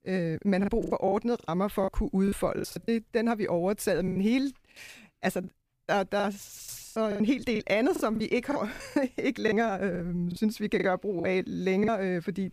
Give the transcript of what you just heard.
øh, man har brug for ordnet rammer for at kunne udfolde, så det, den har vi overtaget, men hele altså, der, der så en hel del andet, som vi ikke, har, ikke længere øh, synes, vi kan gøre brug af længere, øh, fordi